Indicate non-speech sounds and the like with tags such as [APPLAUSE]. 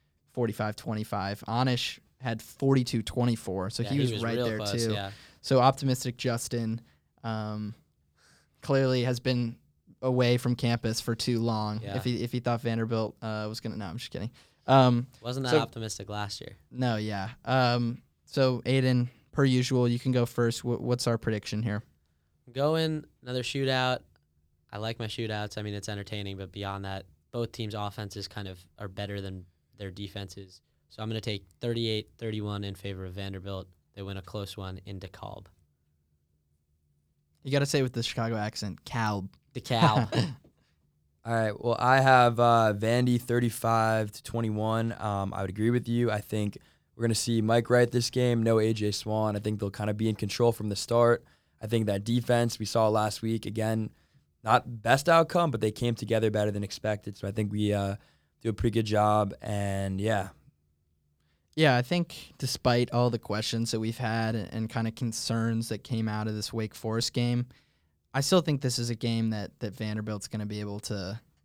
45-25. Anish had 42-24, so yeah, he, was he was right there fuss, too. Yeah. So optimistic, Justin um, clearly has been away from campus for too long. Yeah. If he if he thought Vanderbilt uh, was gonna no, I'm just kidding. Um, Wasn't that so, optimistic last year? No, yeah. Um, so, Aiden, per usual, you can go first. W- what's our prediction here? Go in another shootout. I like my shootouts. I mean, it's entertaining, but beyond that, both teams' offenses kind of are better than their defenses. So, I'm going to take 38 31 in favor of Vanderbilt. They win a close one in DeKalb. You got to say with the Chicago accent, Kalb. DeKalb. [LAUGHS] all right well i have uh, vandy 35 to 21 um, i would agree with you i think we're going to see mike wright this game no aj swan i think they'll kind of be in control from the start i think that defense we saw last week again not best outcome but they came together better than expected so i think we uh, do a pretty good job and yeah yeah i think despite all the questions that we've had and, and kind of concerns that came out of this wake forest game I still think this is a game that, that Vanderbilt's going to be able to